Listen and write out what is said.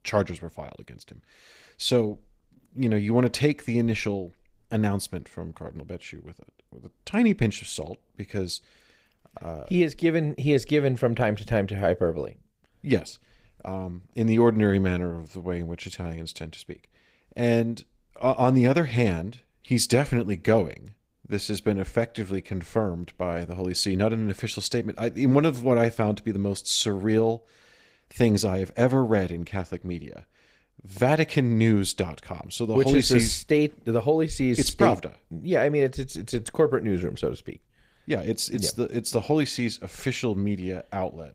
charges were filed against him. So, you know, you want to take the initial announcement from Cardinal Betchu with a with a tiny pinch of salt because. Uh, he is given he has given from time to time to hyperbole yes um, in the ordinary manner of the way in which Italians tend to speak and uh, on the other hand he's definitely going this has been effectively confirmed by the Holy See not in an official statement I, in one of what I found to be the most surreal things I have ever read in Catholic media vaticannews.com so the which holy is See's, the state the Holy Sees it's Pravda yeah I mean it's it's, it's it's corporate newsroom so to speak yeah, it's it's yeah. the it's the Holy See's official media outlet.